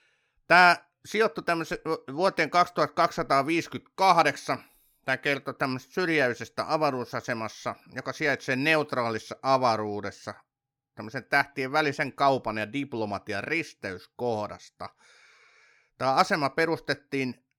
Tämä sijoittui vuoteen 2258. Tämä kertoo tämmöisestä syrjäisestä avaruusasemassa, joka sijaitsee neutraalissa avaruudessa, tämmöisen tähtien välisen kaupan ja diplomatian risteyskohdasta. Tämä asema perustettiin